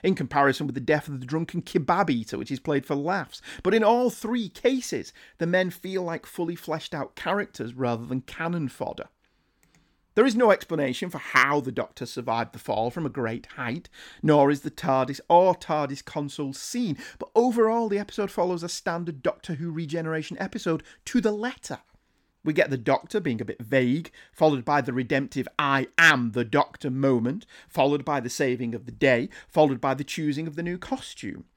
in comparison with the death of the drunken kebab eater, which is played for laughs. But in all three cases, the men feel like fully fleshed out characters rather than cannon fodder. There is no explanation for how the Doctor survived the fall from a great height, nor is the TARDIS or TARDIS console seen. But overall, the episode follows a standard Doctor Who regeneration episode to the letter. We get the Doctor being a bit vague, followed by the redemptive "I am the Doctor" moment, followed by the saving of the day, followed by the choosing of the new costume.